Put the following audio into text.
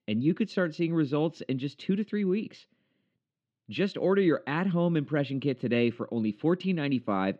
and you could start seeing results in just two to three weeks. Just order your at home impression kit today for only